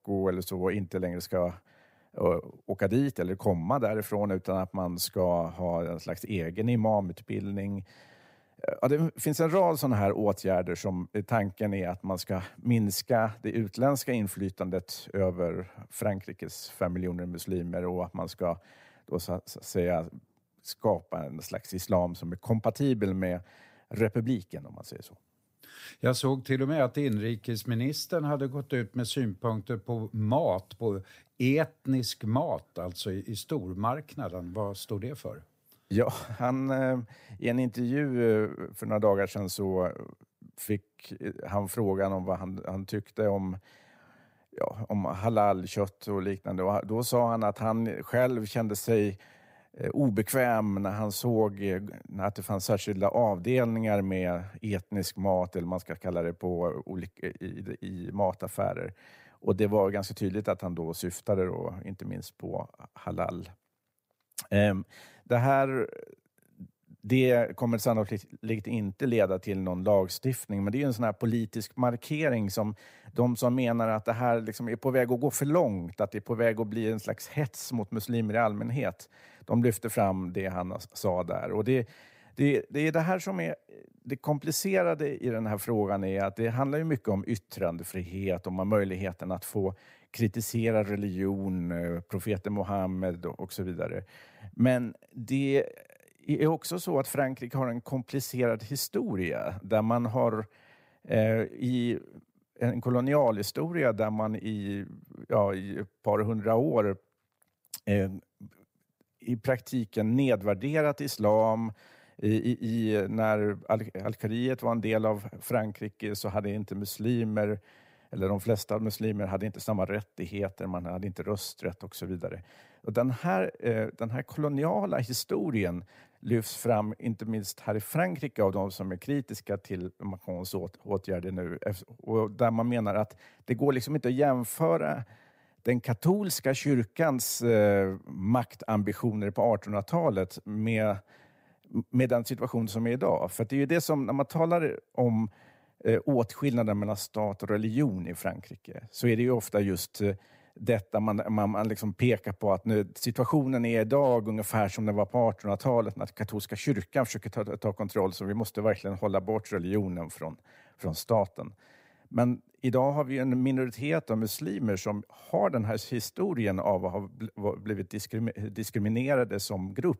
eller så och inte längre ska och åka dit eller komma därifrån utan att man ska ha en slags egen imamutbildning. Ja, det finns en rad sådana här åtgärder, som tanken är att man ska minska det utländska inflytandet över Frankrikes 5 miljoner muslimer och att man ska då, att säga, skapa en slags islam som är kompatibel med republiken, om man säger så. Jag såg till och med att inrikesministern hade gått ut med synpunkter på mat, på etnisk mat, alltså i stormarknaden. Vad står det för? Ja, han, i en intervju för några dagar sedan så fick han frågan om vad han, han tyckte om, ja, om halal-kött och liknande. Och då sa han att han själv kände sig obekväm när han såg att det fanns särskilda avdelningar med etnisk mat eller man ska kalla det på i mataffärer. Och Det var ganska tydligt att han då syftade då, inte minst på Halal. Det här... Det kommer sannolikt inte leda till någon lagstiftning. Men det är ju en sån här politisk markering. som De som menar att det här liksom är på väg att gå för långt, att det är på väg att bli en slags hets mot muslimer i allmänhet. De lyfter fram det han sa där. Och det, det, det är är det det här som är, det komplicerade i den här frågan är att det handlar ju mycket om yttrandefrihet, om möjligheten att få kritisera religion, profeten Mohammed och så vidare. Men det... Det är också så att Frankrike har en komplicerad historia. där man har eh, i En kolonialhistoria där man i, ja, i ett par hundra år eh, i praktiken nedvärderat islam. I, i, i, när Algeriet var en del av Frankrike så hade inte muslimer, eller de flesta muslimer, hade inte samma rättigheter, man hade inte rösträtt och så vidare. Och den, här, eh, den här koloniala historien lyfts fram, inte minst här i Frankrike, av de som är kritiska till Macrons åtgärder nu. Och där man menar att det går liksom inte att jämföra den katolska kyrkans eh, maktambitioner på 1800-talet med, med den situation som är idag. För det det är ju det som, ju när man talar om eh, åtskillnaden mellan stat och religion i Frankrike så är det ju ofta just detta, man man liksom pekar på att nu, situationen är idag ungefär som den var på 1800-talet när katolska kyrkan försökte ta, ta kontroll. Så vi måste verkligen hålla bort religionen från, från staten. Men idag har vi en minoritet av muslimer som har den här historien av att ha blivit diskriminerade som